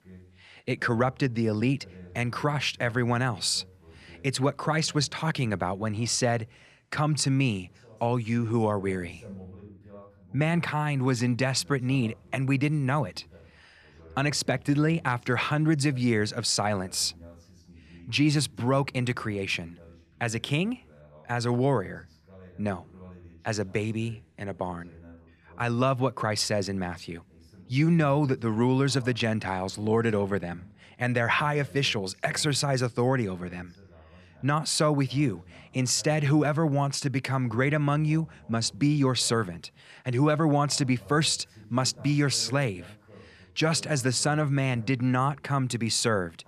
It corrupted the elite and crushed everyone else. It's what Christ was talking about when he said, Come to me, all you who are weary. Mankind was in desperate need, and we didn't know it. Unexpectedly, after hundreds of years of silence, Jesus broke into creation as a king, as a warrior. No, as a baby in a barn. I love what Christ says in Matthew You know that the rulers of the Gentiles lorded over them, and their high officials exercise authority over them. Not so with you. Instead, whoever wants to become great among you must be your servant, and whoever wants to be first must be your slave. Just as the Son of Man did not come to be served,